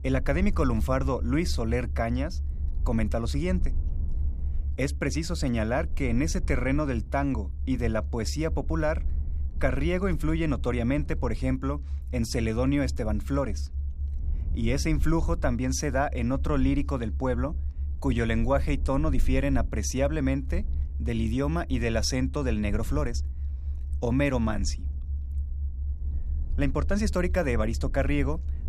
El académico Lunfardo Luis Soler Cañas comenta lo siguiente: Es preciso señalar que en ese terreno del tango y de la poesía popular Carriego influye notoriamente, por ejemplo, en Celedonio Esteban Flores. Y ese influjo también se da en otro lírico del pueblo, cuyo lenguaje y tono difieren apreciablemente del idioma y del acento del negro Flores, Homero Manzi. La importancia histórica de Evaristo Carriego